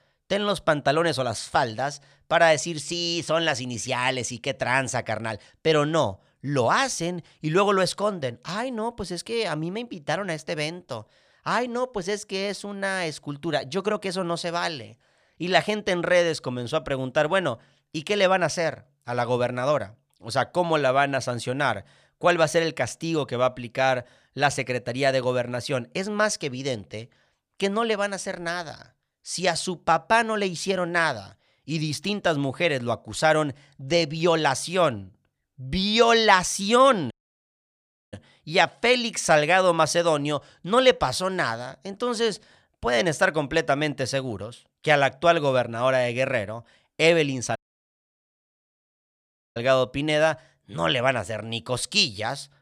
Ten los pantalones o las faldas para decir, sí, son las iniciales y qué tranza, carnal. Pero no, lo hacen y luego lo esconden. Ay, no, pues es que a mí me invitaron a este evento. Ay, no, pues es que es una escultura. Yo creo que eso no se vale. Y la gente en redes comenzó a preguntar, bueno, ¿y qué le van a hacer a la gobernadora? O sea, ¿cómo la van a sancionar? ¿Cuál va a ser el castigo que va a aplicar la Secretaría de Gobernación? Es más que evidente que no le van a hacer nada. Si a su papá no le hicieron nada y distintas mujeres lo acusaron de violación. Violación. Y a Félix Salgado Macedonio no le pasó nada. Entonces, pueden estar completamente seguros que a la actual gobernadora de Guerrero, Evelyn Salgado Pineda, no le van a hacer ni cosquillas